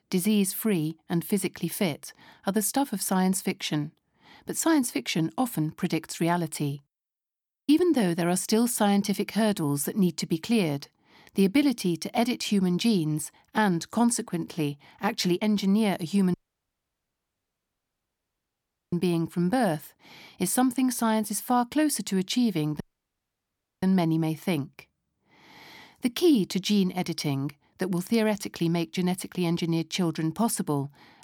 disease free, and physically fit, are the stuff of science fiction. But science fiction often predicts reality. Even though there are still scientific hurdles that need to be cleared, the ability to edit human genes and consequently actually engineer a human being from birth is something science is far closer to achieving than many may think. The key to gene editing that will theoretically make genetically engineered children possible